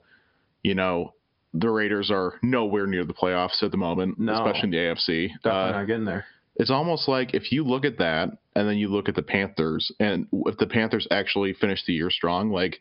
you know, the Raiders are nowhere near the playoffs at the moment, no. especially in the AFC. Definitely uh, not getting there. It's almost like if you look at that and then you look at the panthers and if the panthers actually finish the year strong like